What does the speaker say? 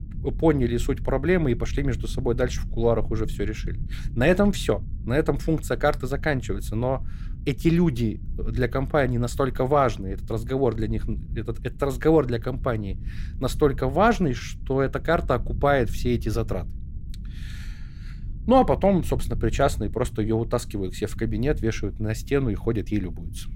поняли суть проблемы и пошли между собой дальше в куларах уже все решили. На этом все. На этом функция карты заканчивается. Но эти люди для компании настолько важны, этот разговор для них, этот, этот разговор для компании настолько важный, что эта карта окупает все эти затраты. Ну, а потом, собственно, причастные просто ее утаскивают все в кабинет, вешают на стену и ходят, ей любуются.